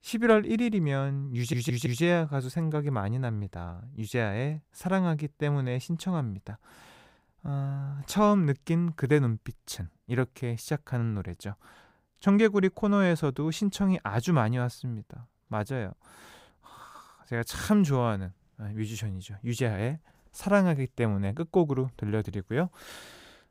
11월 1일이면 유재하 가수 생각이 많이 납니다. 유재하의 사랑하기 때문에 신청합니다. 아, 처음 느낀 그대 눈빛은 이렇게 시작하는 노래죠 청개구리 코너에서도 신청이 아주 많이 왔습니다 맞아요 아, 제가 참 좋아하는 아, 뮤지션이죠 유재하의 사랑하기 때문에 끝곡으로 들려드리고요